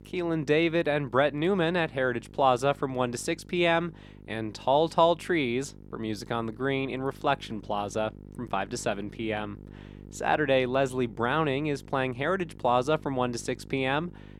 Keelan David and Brett Newman at Heritage Plaza from 1 to 6 p.m., and Tall Tall Trees for Music on the Green in Reflection Plaza from 5 to 7 p.m saturday leslie browning is playing heritage plaza from 1 to 6 p.m